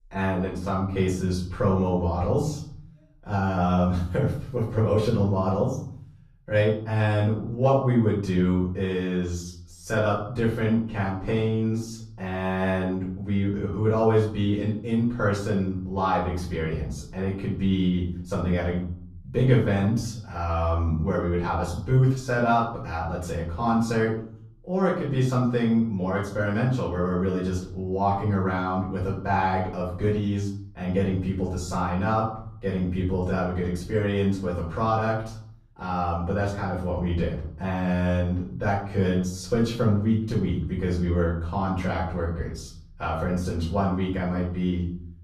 and in some cases promo models um, or promotional models right and what we would do is set up different campaigns and we it would always be an in-person live experience and it could be something at a big event um, where we would have a booth set up at let's say a concert or it could be something more experimental where we're really just walking around with a bag of goodies and getting people to sign up getting people to have a good experience with a product um, but that's kind of what we did, and that could switch from week to week because we were contract workers. Uh, for instance, one week I might be